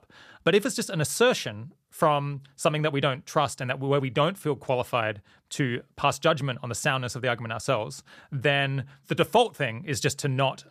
But if it's just an assertion, from something that we don't trust and that we, where we don't feel qualified to pass judgment on the soundness of the argument ourselves, then the default thing is just to not